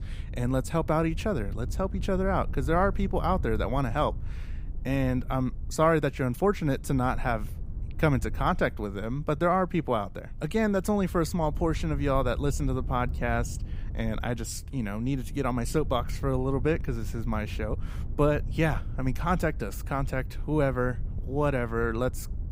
And let's help out each other. Let's help each other out because there are people out there that want to help. And I'm sorry that you're unfortunate to not have. Come into contact with them, but there are people out there. Again, that's only for a small portion of y'all that listen to the podcast. And I just, you know, needed to get on my soapbox for a little bit because this is my show. But yeah, I mean, contact us, contact whoever, whatever. Let's,